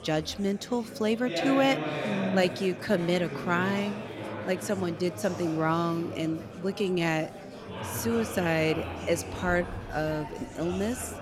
judgmental flavor to it. Mm-hmm. Like you commit a crime, like someone did something wrong, and looking at suicide as part of an illness